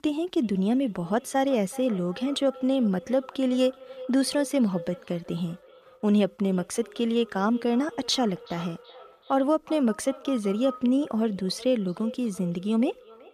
ہیں کہ دنیا میں بہت سارے ایسے لوگ ہیں جو اپنے مطلب کے لیے دوسروں سے محبت کرتے ہیں انہیں اپنے مقصد کے لیے کام کرنا اچھا لگتا ہے اور وہ اپنے مقصد کے ذریعے اپنی اور دوسرے لوگوں کی زندگیوں میں